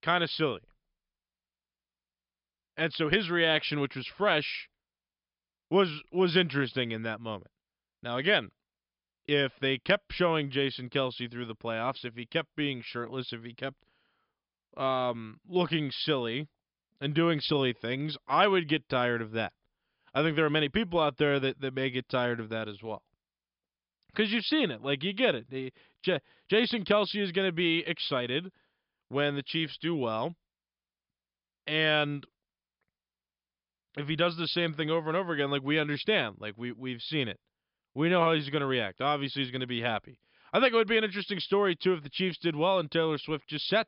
kind of silly, and so his reaction, which was fresh, was was interesting in that moment. Now again, if they kept showing Jason Kelsey through the playoffs, if he kept being shirtless, if he kept um, looking silly and doing silly things, I would get tired of that. I think there are many people out there that, that may get tired of that as well. Cause you've seen it. Like you get it. J- Jason Kelsey is going to be excited when the Chiefs do well. And if he does the same thing over and over again, like we understand. Like we have seen it. We know how he's going to react. Obviously he's going to be happy. I think it would be an interesting story, too, if the Chiefs did well and Taylor Swift just sat